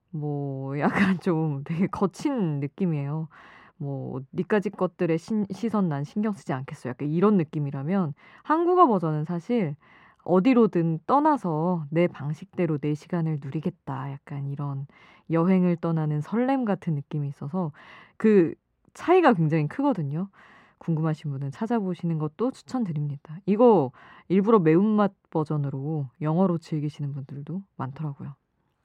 뭐 약간 좀 되게 거친 느낌이에요. 뭐 네까지 것들의 시선 난 신경 쓰지 않겠어 약간 이런 느낌이라면 한국어 버전은 사실. 어디로든 떠나서 내 방식대로 내 시간을 누리겠다. 약간 이런 여행을 떠나는 설렘 같은 느낌이 있어서 그 차이가 굉장히 크거든요. 궁금하신 분은 찾아보시는 것도 추천드립니다. 이거 일부러 매운맛 버전으로 영어로 즐기시는 분들도 많더라고요.